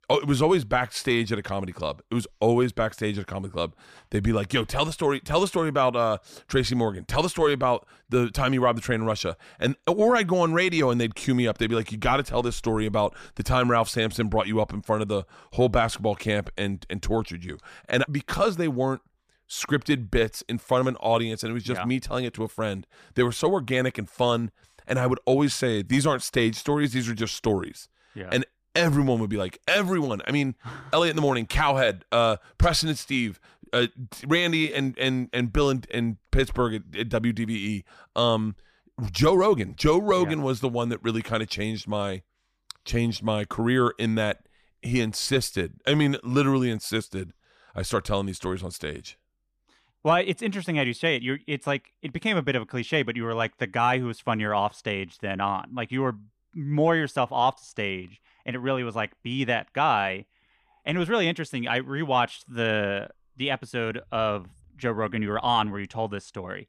Oh, it was always backstage at a comedy club. It was always backstage at a comedy club. They'd be like, Yo, tell the story, tell the story about uh Tracy Morgan. Tell the story about the time you robbed the train in Russia. And or I'd go on radio and they'd cue me up. They'd be like, You gotta tell this story about the time Ralph Sampson brought you up in front of the whole basketball camp and and tortured you. And because they weren't scripted bits in front of an audience and it was just yeah. me telling it to a friend, they were so organic and fun. And I would always say, These aren't stage stories, these are just stories. Yeah. And Everyone would be like everyone. I mean, Elliot in the morning, cowhead. Uh, Preston and Steve, uh, Randy and and and Bill and, and Pittsburgh at, at WDVE. Um, Joe Rogan. Joe Rogan yeah. was the one that really kind of changed my changed my career in that he insisted. I mean, literally insisted. I start telling these stories on stage. Well, it's interesting how you say it. You're It's like it became a bit of a cliche. But you were like the guy who was funnier off stage than on. Like you were more yourself off stage and it really was like be that guy and it was really interesting i rewatched the the episode of joe rogan you were on where you told this story